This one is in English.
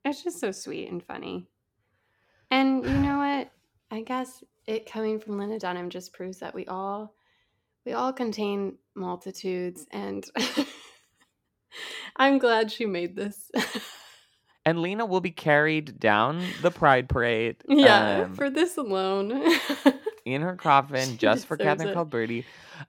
It's just so sweet and funny. And you know what? I guess it coming from Lena Dunham just proves that we all. They all contain multitudes, and I'm glad she made this. and Lena will be carried down the Pride Parade. Yeah, um, for this alone. in her coffin, she just for Catherine Colbertie.